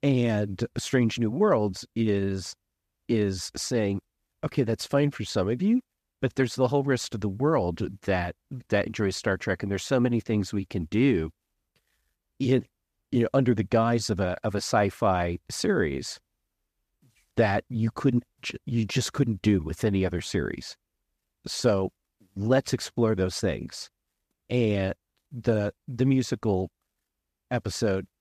And strange new Worlds is, is saying, okay, that's fine for some of you, but there's the whole rest of the world that that enjoys Star Trek and there's so many things we can do in, you know, under the guise of a, of a sci-fi series that you couldn't you just couldn't do with any other series. So let's explore those things, and the the musical episode